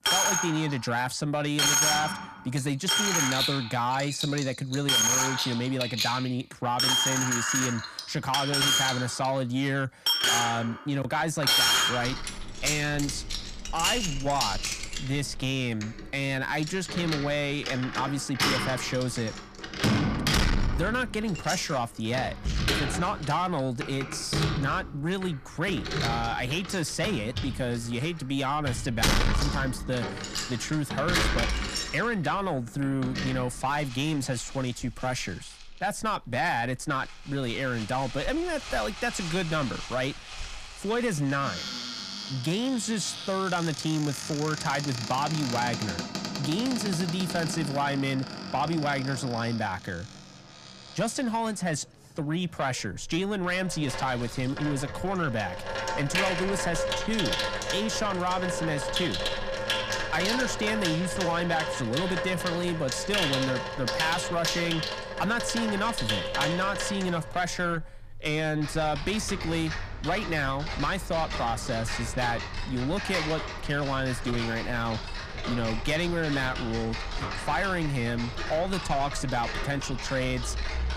felt like they needed to draft somebody in the draft because they just need another guy somebody that could really emerge you know maybe like a dominique robinson who you see in chicago who's having a solid year um you know guys like that right and i watched this game and i just came away and obviously pff shows it they're not getting pressure off the edge. If it's not Donald, it's not really great. Uh, I hate to say it because you hate to be honest about it. Sometimes the the truth hurts. But Aaron Donald through you know five games has twenty two pressures. That's not bad. It's not really Aaron Donald, but I mean that that like that's a good number, right? Floyd has nine. Gaines is third on the team with four, tied with Bobby Wagner. Gaines is a defensive lineman. Bobby Wagner's a linebacker. Justin Hollins has three pressures. Jalen Ramsey is tied with him, who is a cornerback, and Terrell Lewis has two. A. Robinson has two. I understand they use the linebackers a little bit differently, but still, when they're they're pass rushing, I'm not seeing enough of it. I'm not seeing enough pressure. And uh, basically, right now, my thought process is that you look at what Carolina is doing right now. You know, getting rid of Matt Rule, firing him, all the talks about potential trades